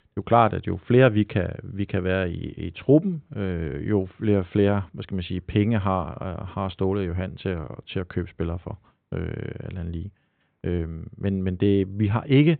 det jo, jo klart, at jo flere vi kan, vi kan være i, i truppen, øh, jo flere flere hvad skal man sige, penge har har stået til, til at købe spillere for øh, eller lige. Øh, Men, men det, vi har ikke.